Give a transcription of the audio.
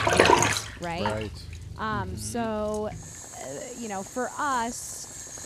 was, right? Right. Um. Mm-hmm. So, uh, you know, for us,